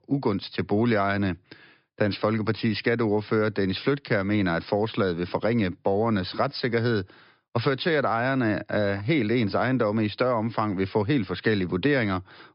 ugunst til boligejerne. Dansk Folkeparti skatteordfører Dennis Flytkær mener, at forslaget vil forringe borgernes retssikkerhed og føre til, at ejerne af helt ens ejendomme i større omfang vil få helt forskellige vurderinger